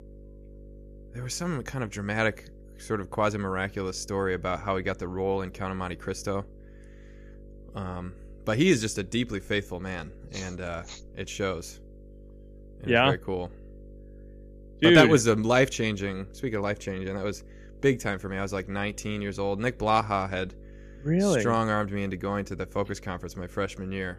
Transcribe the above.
there was some kind of dramatic sort of quasi-miraculous story about how he got the role in count of monte cristo um but he is just a deeply faithful man and uh it shows and yeah. It was very cool. But Dude. that was a life changing, speaking of life changing, that was big time for me. I was like 19 years old. Nick Blaha had really strong armed me into going to the focus conference my freshman year.